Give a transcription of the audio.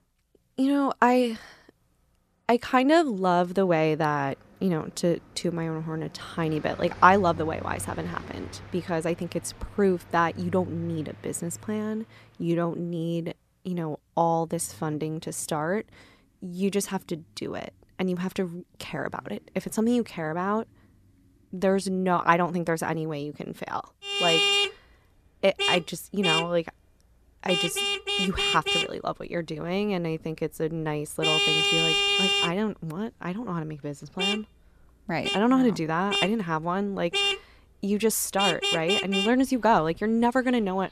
you know i i kind of love the way that you know to to my own horn a tiny bit like i love the way wise haven't happened because i think it's proof that you don't need a business plan you don't need you know all this funding to start you just have to do it and you have to care about it if it's something you care about there's no, I don't think there's any way you can fail. Like, it. I just, you know, like, I just, you have to really love what you're doing. And I think it's a nice little thing to be like, like, I don't, what? I don't know how to make a business plan, right? I don't know no. how to do that. I didn't have one. Like, you just start, right? And you learn as you go. Like, you're never gonna know